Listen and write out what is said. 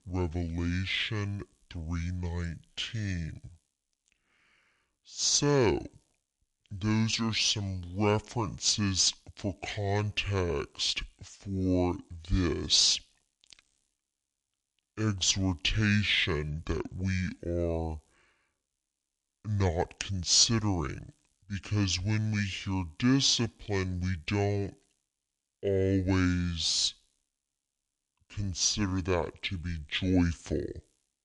Revelation 3:19. So, those are some references for context for this. Exhortation that we are not considering because when we hear discipline, we don't always consider that to be joyful,